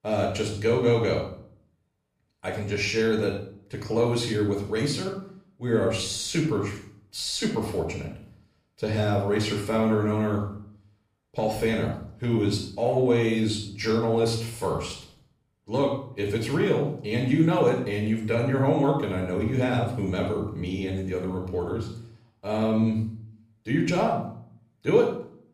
Uh, just go, go, go. i can just share that to close here with racer. we are super, super fortunate to have racer founder and owner, paul fanner, who is always journalist first. look, if it's real and you know it and you've done your homework, and i know you have, whomever, me, any of the other reporters, um, do your job do it,